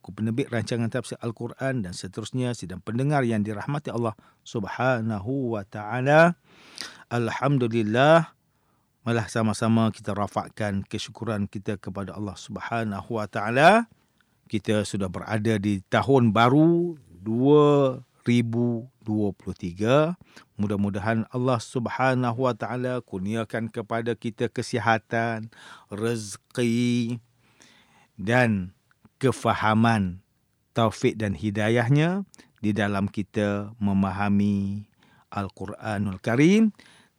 penerbit rancangan tafsir Al-Quran dan seterusnya sidang pendengar yang dirahmati Allah Subhanahu wa taala. Alhamdulillah malah sama-sama kita rafakkan kesyukuran kita kepada Allah Subhanahu wa taala. Kita sudah berada di tahun baru 2000. 23 mudah-mudahan Allah Subhanahu Wa Ta'ala kurniakan kepada kita kesihatan rezeki dan kefahaman taufik dan hidayahnya di dalam kita memahami al-Quranul Karim